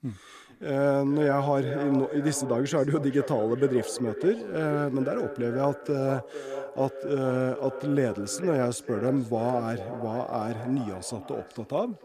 Eh, når jeg har, i, no, I disse dager så er det jo digitale bedriftsmøter, eh, men der opplever jeg at eh, at, at ledelsen, når jeg spør dem hva er, hva er nyansatte opptatt av,